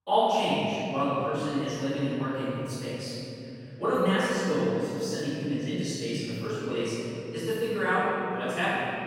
all change while a person is living and working in space. One of NASA's goals of sending humans into space in the first place is to figure out what's happening.